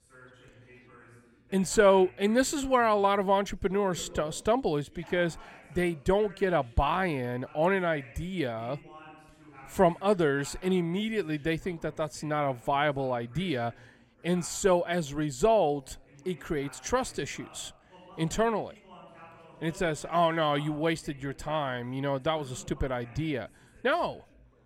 and so, and this is where a lot of entrepreneurs st- stumble is because they don't get a buy in on an idea from others. And immediately they think that that's not a viable idea. And so, as a result, it creates trust issues internally. And it says, oh, no, you wasted your time. You know, that was a stupid idea. No,